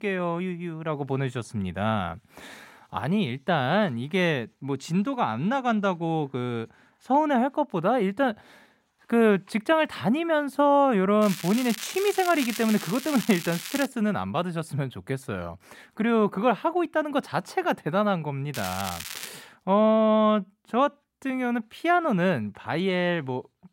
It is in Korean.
유유라고 보내주셨습니다. 아니, 일단 이게 뭐 진도가 안 나간다고 그 서운해 할 것보다 일단 그 직장을 다니면서 요런 본인의 취미생활이기 때문에 그것 때문에 일단 스트레스는 안 받으셨으면 좋겠어요. 그리고 그걸 하고 있다는 것 자체가 대단한 겁니다. 어~ 저 같은 경우는 피아노는 바이엘